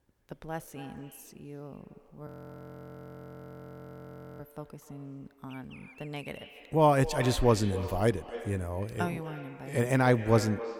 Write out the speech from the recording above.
the blessings. You were focusing on the negative. Well, it, I just wasn't invited, you know. It, oh, you weren't invited. And, and I wasn't